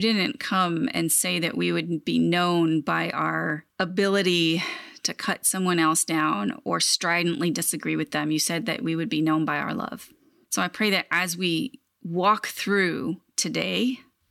didn't come and say that we wouldn't be known by our ability to cut someone else down or stridently disagree with them. You said that we would be known by our love. So I pray that as we walk through today